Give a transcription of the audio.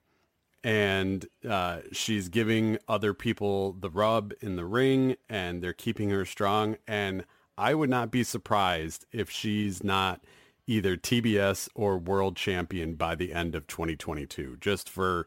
and uh, she's giving other people the rub in the ring, and they're keeping her strong. And I would not be surprised if she's not either TBS or world champion by the end of twenty twenty two, just for